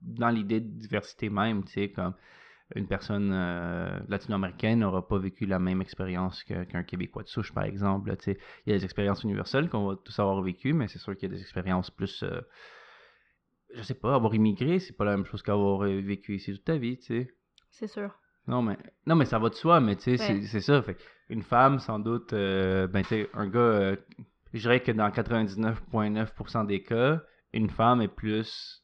dans l'idée de diversité même, tu sais, comme une personne euh, latino-américaine n'aura pas vécu la même expérience que, qu'un Québécois de souche, par exemple, tu sais. Il y a des expériences universelles qu'on va tous avoir vécues, mais c'est sûr qu'il y a des expériences plus... Euh, je sais pas, avoir immigré, c'est pas la même chose qu'avoir vécu ici toute ta vie, tu sais. C'est sûr. Non, mais, non, mais ça va de soi, mais tu sais, ouais. c'est, c'est ça. Fait, une femme, sans doute, euh, ben, tu sais, un gars... Euh, je dirais que dans 99,9% des cas, une femme est plus...